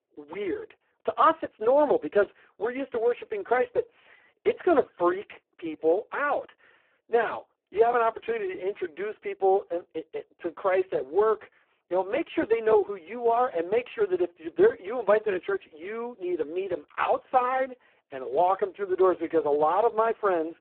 weird. To us it's normal because we're used to worshiping Christ, but it's going to freak people out. Now, you have an opportunity to introduce people in, in, in, to Christ at work. You know, make sure they know who you are and make sure that if you you invite them to church, you need to meet them outside and walk them through the doors because a lot of my friends